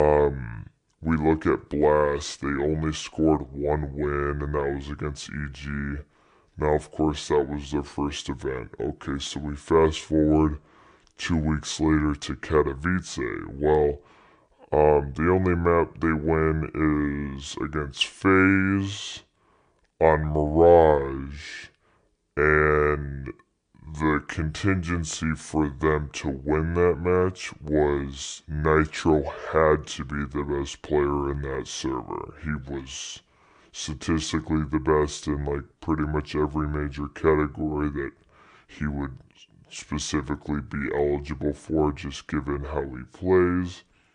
we look at Blast. They only scored one win, and that was against EG. Now, of course, that was their first event. Okay, so we fast forward two weeks later to Katowice. Well, um, the only map they win is against FaZe on Mirage, and the contingency for them to win that match was Nitro had to be the best player in that server. He was statistically the best in like pretty much every major category that he would specifically be eligible for, just given how he plays.